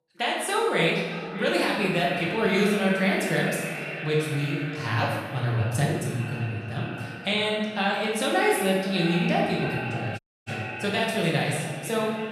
that's so great i'm really happy that people are using our transcripts which we have on our website so you can read them and uh, it's so nice that you know even deaf people can enjoy our show so that's really nice so